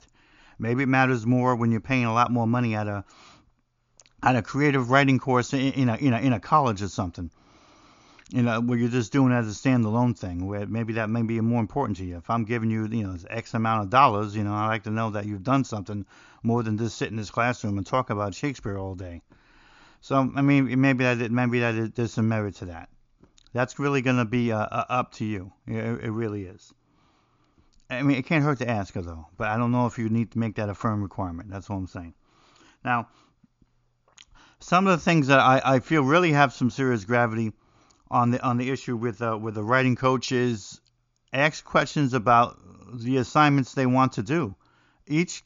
maybe it matters more when you're paying a lot more money at a at a creative writing course in, in, a, in, a, in a college or something you know, where you're just doing it as a standalone thing, where maybe that may be more important to you. If I'm giving you, you know, X amount of dollars, you know, I'd like to know that you've done something more than just sit in this classroom and talk about Shakespeare all day. So, I mean, maybe that, it, maybe that, maybe there's some merit to that. That's really going to be uh, uh, up to you. It, it really is. I mean, it can't hurt to ask though, but I don't know if you need to make that a firm requirement. That's all I'm saying. Now, some of the things that I, I feel really have some serious gravity. On the, on the issue with, uh, with the writing coaches, ask questions about the assignments they want to do. Each